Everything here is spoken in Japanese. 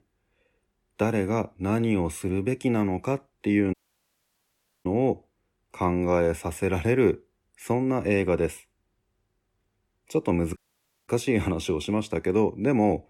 誰が何をするべきなのかっていうのを考えさせられる、そんな映画です。ちょっと難しい話をしましたけど、でも